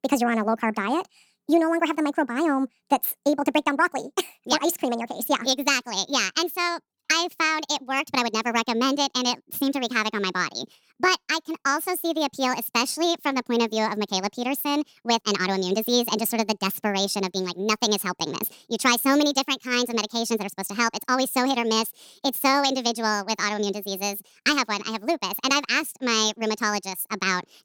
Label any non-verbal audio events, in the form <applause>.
because you're on a low carb diet, you no longer have the microbiome that's able to break down broccoli <laughs> yeah. or ice cream in your case. Yeah. Exactly. Yeah. And so I found it worked, but I would never recommend it and it seemed to wreak havoc on my body. But I can also see the appeal, especially from the point of view of Michaela Peterson with an autoimmune disease and just sort of the desperation of being like, nothing is helping this. You try so many different kinds of medications that are supposed to help, it's always so hit or miss. It's so individual with autoimmune diseases. I have one. I have lupus, and I've asked my rheumatologists about